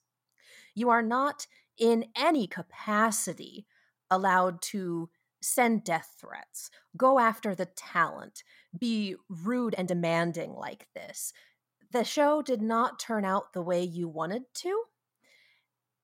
You are not. In any capacity allowed to send death threats, go after the talent, be rude and demanding like this. The show did not turn out the way you wanted to.